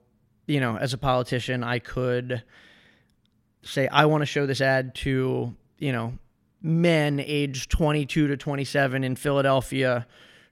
you know, as a politician, i could say i want to show this ad to, you know, men aged 22 to 27 in philadelphia